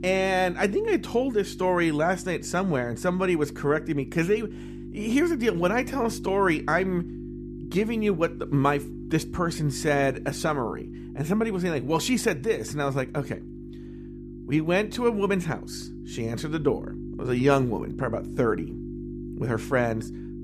And I think I told this story last night somewhere and somebody was correcting me because they here's the deal when I tell a story I'm giving you what the, my this person said a summary and somebody was saying like well she said this and I was like okay we went to a woman's house she answered the door it was a young woman probably about thirty with her friends.